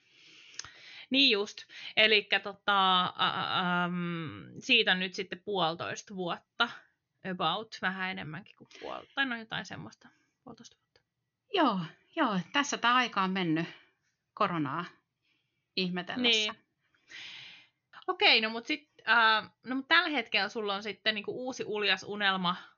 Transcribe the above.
Niin just. Eli tota, ä- ä- ä- siitä nyt sitten puolitoista vuotta about vähän enemmänkin kuin puolta. Tai no jotain semmoista puolitoista vuotta. Joo, joo. Tässä tämä aika on mennyt koronaa ihmetellessä. Niin. Okei, okay, no mutta äh, no mut tällä hetkellä sulla on sitten niinku uusi uljas unelma